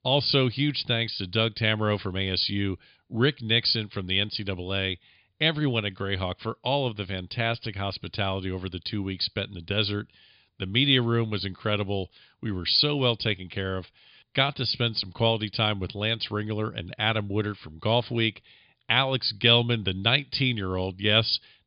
Also, huge thanks to Doug Tamaro from ASU, Rick Nixon from the NCAA, everyone at Greyhawk for all of the fantastic hospitality over the two weeks spent in the desert. The media room was incredible. We were so well taken care of. Got to spend some quality time with Lance Ringler and Adam Woodard from Golf Week. Alex Gelman, the 19 year old, yes,